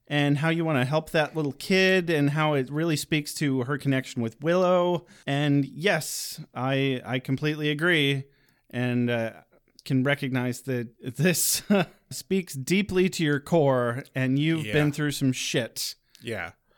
and how you want to help that little kid and how it really speaks to her connection with Willow. And yes, I I completely agree and uh can recognize that this uh, speaks deeply to your core and you've yeah. been through some shit yeah